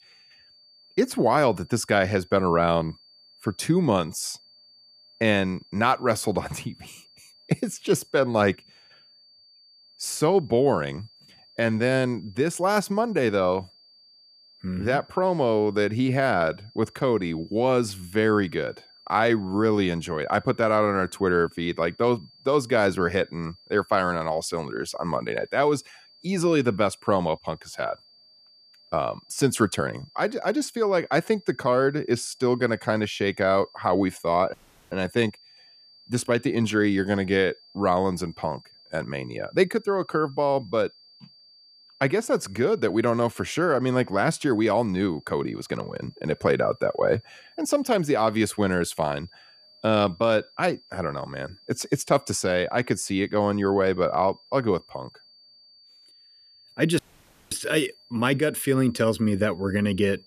It's wild that this guy has been around for two months and not wrestled on TV. It's just been like so boring. And then this last Monday, though, mm-hmm. that promo that he had with Cody was very good. I really enjoyed. It. I put that out on our Twitter feed. Like those those guys were hitting. They were firing on all cylinders on Monday night. That was easily the best promo Punk has had um, since returning. I d- I just feel like I think the card is still going to kind of shake out how we thought. And I think despite the injury, you're going to get Rollins and Punk at Mania. They could throw a curveball, but. I guess that's good that we don't know for sure. I mean like last year we all knew Cody was going to win and it played out that way. And sometimes the obvious winner is fine. Uh but I I don't know, man. It's it's tough to say. I could see it going your way, but I'll I'll go with Punk. I just i my gut feeling tells me that we're going to get